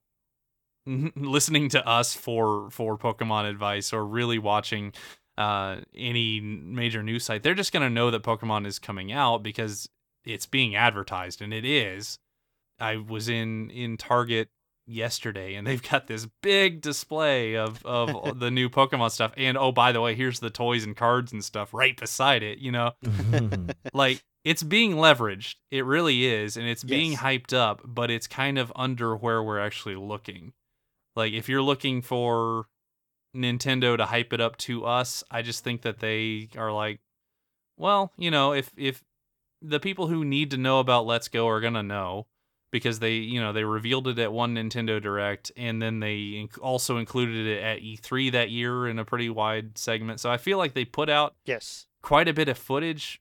n- listening to us for for pokemon advice or really watching uh any major news site. They're just going to know that pokemon is coming out because it's being advertised and it is. I was in in Target yesterday and they've got this big display of of the new Pokemon stuff and oh by the way here's the toys and cards and stuff right beside it you know like it's being leveraged it really is and it's yes. being hyped up but it's kind of under where we're actually looking like if you're looking for Nintendo to hype it up to us i just think that they are like well you know if if the people who need to know about let's go are going to know because they, you know, they revealed it at one Nintendo Direct, and then they in- also included it at E3 that year in a pretty wide segment. So I feel like they put out yes quite a bit of footage